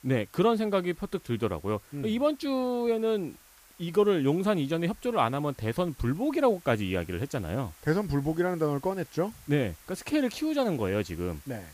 네. 그런 생각이 퍼뜩 들더라고요. 음. 그러니까 이번 주에는 이거를 용산 이전에 협조를 안 하면 대선 불복이라고까지 이야기를 했잖아요. 대선 불복이라는 단어를 꺼냈죠? 네. 그러니까 스케일을 키우자는 거예요. 지금. 네.